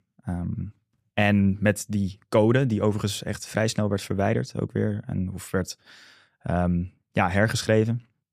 en met die code, die overigens echt vrij snel werd verwijderd, ook weer. En werd um, ja, hergeschreven.